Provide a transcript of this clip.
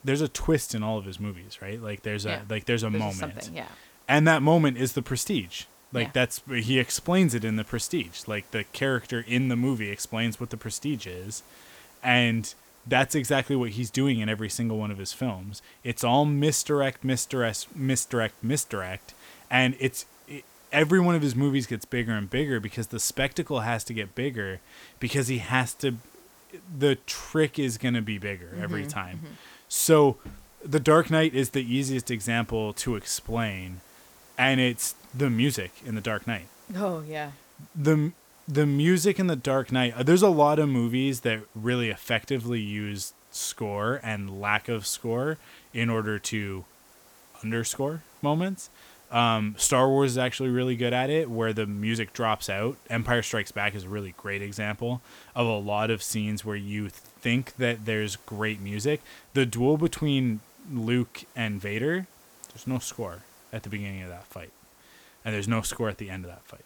there's a twist in all of his movies right like there's yeah. a like there's a there's moment a something. yeah, and that moment is the prestige like yeah. that's he explains it in the prestige, like the character in the movie explains what the prestige is and that's exactly what he's doing in every single one of his films. It's all misdirect, misdirect, misdirect, misdirect. And it's it, every one of his movies gets bigger and bigger because the spectacle has to get bigger because he has to, the trick is going to be bigger mm-hmm, every time. Mm-hmm. So The Dark Knight is the easiest example to explain. And it's the music in The Dark Knight. Oh, yeah. The music. The music in The Dark Knight, there's a lot of movies that really effectively use score and lack of score in order to underscore moments. Um, Star Wars is actually really good at it, where the music drops out. Empire Strikes Back is a really great example of a lot of scenes where you think that there's great music. The duel between Luke and Vader, there's no score at the beginning of that fight, and there's no score at the end of that